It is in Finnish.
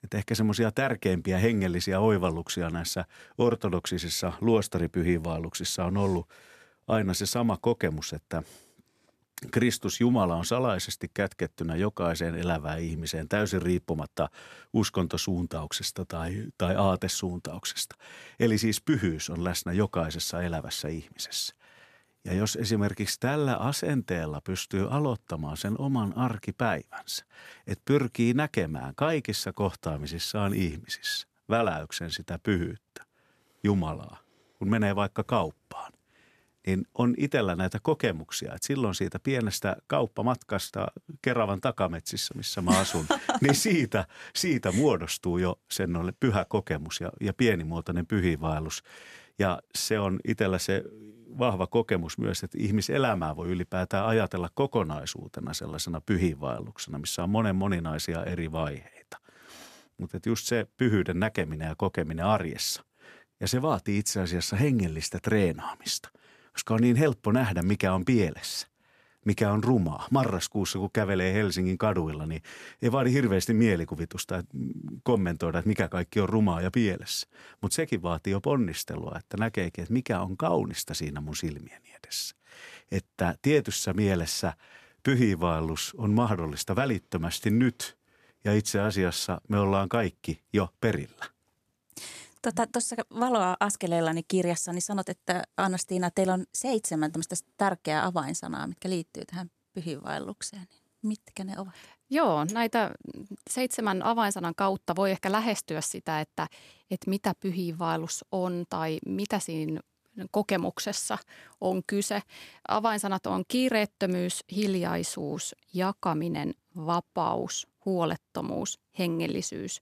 Että ehkä semmoisia tärkeimpiä hengellisiä oivalluksia näissä ortodoksisissa luostaripyhiinvaelluksissa on ollut aina se sama kokemus, että Kristus Jumala on salaisesti kätkettynä jokaiseen elävään ihmiseen täysin riippumatta uskontosuuntauksesta tai, tai aatesuuntauksesta. Eli siis pyhyys on läsnä jokaisessa elävässä ihmisessä. Ja jos esimerkiksi tällä asenteella pystyy aloittamaan sen oman arkipäivänsä, että pyrkii näkemään kaikissa kohtaamisissaan ihmisissä väläyksen sitä pyhyyttä, Jumalaa, kun menee vaikka kauppaan, niin on itsellä näitä kokemuksia, että silloin siitä pienestä kauppamatkasta keravan takametsissä, missä mä asun, niin siitä, siitä muodostuu jo sen pyhä kokemus ja, ja pienimuotoinen pyhivaellus. Ja se on itsellä se Vahva kokemus myös, että ihmiselämää voi ylipäätään ajatella kokonaisuutena sellaisena pyhinvaelluksena, missä on monen moninaisia eri vaiheita. Mutta just se pyhyyden näkeminen ja kokeminen arjessa, ja se vaatii itse asiassa hengellistä treenaamista, koska on niin helppo nähdä, mikä on pielessä. Mikä on rumaa? Marraskuussa, kun kävelee Helsingin kaduilla, niin ei vaadi hirveästi mielikuvitusta että kommentoida, että mikä kaikki on rumaa ja pielessä. Mutta sekin vaatii jo ponnistelua, että näkeekin, että mikä on kaunista siinä mun silmien edessä. Että tietyssä mielessä pyhiinvaellus on mahdollista välittömästi nyt ja itse asiassa me ollaan kaikki jo perillä. Tuossa valoa askeleellani kirjassa, niin sanot, että Anastina, teillä on seitsemän tämmöistä tärkeää avainsanaa, mitkä liittyy tähän pyhiinvaellukseen. mitkä ne ovat? Joo, näitä seitsemän avainsanan kautta voi ehkä lähestyä sitä, että, että mitä pyhiinvaellus on tai mitä siinä kokemuksessa on kyse. Avainsanat on kiireettömyys, hiljaisuus, jakaminen, vapaus, huolettomuus, hengellisyys